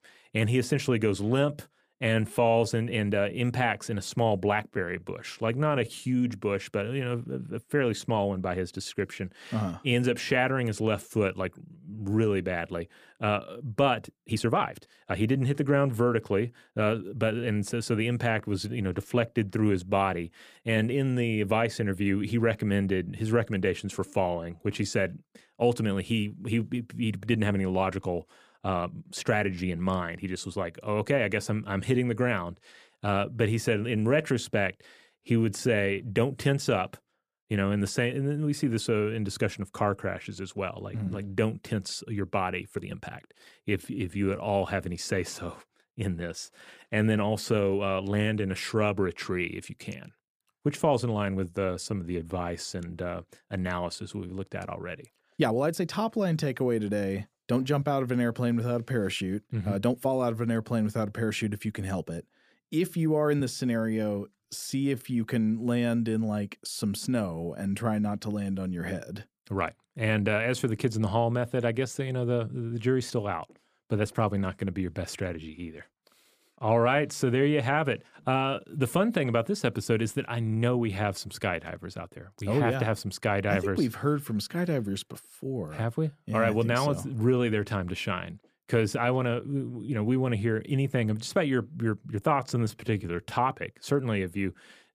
and he essentially goes limp and falls in, and and uh, impacts in a small blackberry bush, like not a huge bush, but you know a fairly small one by his description. Uh-huh. He ends up shattering his left foot like really badly, uh, but he survived. Uh, he didn't hit the ground vertically uh, but and so, so the impact was you know deflected through his body and in the vice interview, he recommended his recommendations for falling, which he said ultimately he he, he didn't have any logical. Uh, strategy in mind, he just was like, oh, "Okay, I guess I'm, I'm hitting the ground." Uh, but he said, in retrospect, he would say, "Don't tense up, you know." In the same, and then we see this uh, in discussion of car crashes as well, like mm-hmm. like don't tense your body for the impact if if you at all have any say so in this, and then also uh, land in a shrub or a tree if you can, which falls in line with uh, some of the advice and uh, analysis we've looked at already. Yeah, well, I'd say top line takeaway today don't jump out of an airplane without a parachute mm-hmm. uh, don't fall out of an airplane without a parachute if you can help it if you are in this scenario see if you can land in like some snow and try not to land on your head right and uh, as for the kids in the hall method i guess the, you know the, the jury's still out but that's probably not going to be your best strategy either all right so there you have it uh, the fun thing about this episode is that i know we have some skydivers out there we oh, have yeah. to have some skydivers I think we've heard from skydivers before have we yeah, all right I well now so. it's really their time to shine because i want to you know we want to hear anything just about your, your your thoughts on this particular topic certainly if you